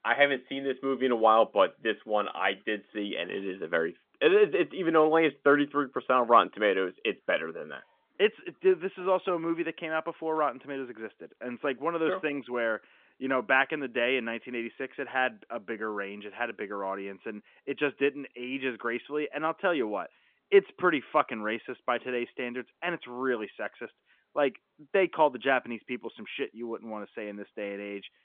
I haven't seen this movie in a while, but this one I did see, and it is a very it is it's even only is thirty three percent of Rotten Tomatoes, it's better than that. It's, this is also a movie that came out before Rotten Tomatoes existed. And it's like one of those sure. things where, you know, back in the day in 1986, it had a bigger range, it had a bigger audience, and it just didn't age as gracefully. And I'll tell you what, it's pretty fucking racist by today's standards, and it's really sexist. Like, they call the Japanese people some shit you wouldn't want to say in this day and age